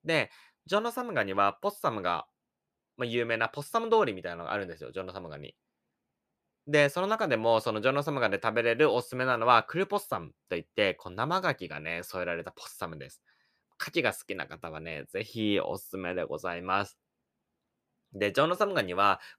で、ジョンのサムガにはポッサムが、まあ、有名なポッサム通りみたいなのがあるんですよ、ジョンのサムガに。で、その中でも、その、ジョーノサムガで食べれるおすすめなのは、クルポッサムといって、こう生牡蠣がね、添えられたポッサムです。牡蠣が好きな方はね、ぜひおすすめでございます。で、ジョーノサムガには